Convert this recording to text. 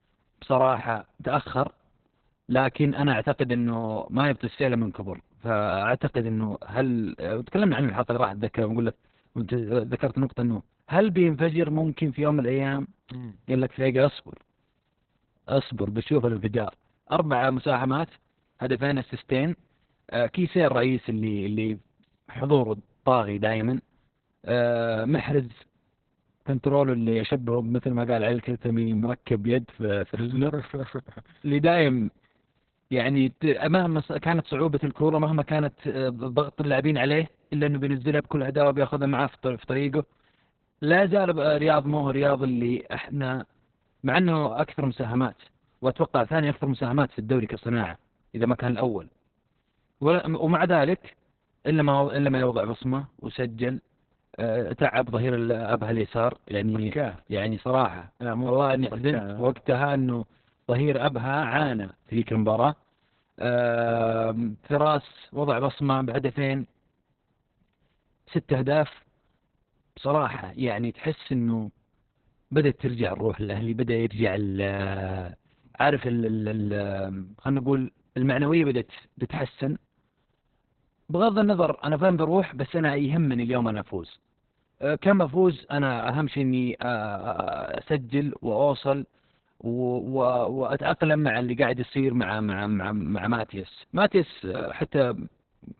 بصراحه تاخر لكن انا اعتقد انه ما يبطي السيله من كبر، فاعتقد انه هل وتكلمنا عنه الحلقه اللي راح اتذكرها وذكرت ذكرت نقطه انه هل بينفجر ممكن في يوم من الايام؟ مم. قال لك فيق اصبر اصبر بتشوف الانفجار، أربعة مساهمات هدفين اسستين كيسي الرئيس اللي اللي حضوره طاغي دائما محرز كنترول اللي اشبهه مثل ما قال علي الكرثمي مركب يد في رجله اللي دايم يعني مهما كانت صعوبة الكرة مهما كانت ضغط اللاعبين عليه الا انه بينزلها بكل هداوه وبياخذها معاه في طريقه لا زال رياض مو رياض اللي احنا مع انه اكثر مساهمات واتوقع ثاني اكثر مساهمات في الدوري كصناعه اذا ما كان الاول ومع ذلك الا ما الا ما يوضع بصمه وسجل تعب ظهير ابها اليسار يعني بكاه. يعني صراحه والله اني حزنت وقتها انه ظهير ابها عانى في ذيك المباراه أه فراس وضع بصمة بهدفين ستة أهداف بصراحة يعني تحس أنه بدأت ترجع الروح الأهلي بدأ يرجع عارف خلنا نقول المعنوية بدأت تتحسن بغض النظر أنا فاهم بروح بس أنا يهمني اليوم أنا أفوز أه كم أفوز أنا أهم شيء أني أه أه أسجل وأوصل و... واتاقلم مع اللي قاعد يصير مع مع مع, مع ماتيس ماتيس حتى